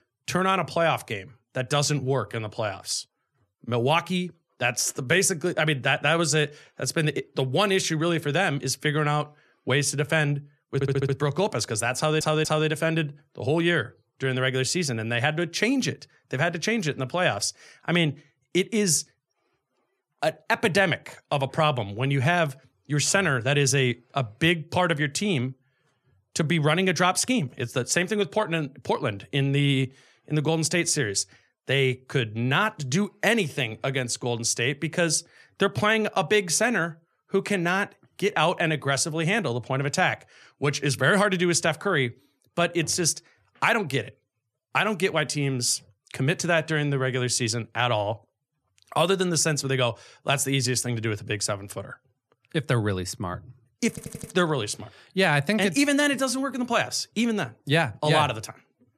turn on a playoff game that doesn't work in the playoffs. Milwaukee, that's the basically, I mean, that that was it, that's been the, the one issue really for them is figuring out ways to defend with Brooke Lopez because that's how they defended the whole year during the regular season. And they had to change it. They've had to change it in the playoffs. I mean, it is an epidemic of a problem when you have your center that is a a big part of your team. To be running a drop scheme. It's the same thing with Portland, Portland in, the, in the Golden State series. They could not do anything against Golden State because they're playing a big center who cannot get out and aggressively handle the point of attack, which is very hard to do with Steph Curry. But it's just, I don't get it. I don't get why teams commit to that during the regular season at all, other than the sense where they go, well, that's the easiest thing to do with a big seven footer. If they're really smart. If they're really smart. Yeah, I think And it's, even then, it doesn't work in the playoffs. Even then. Yeah. A yeah. lot of the time.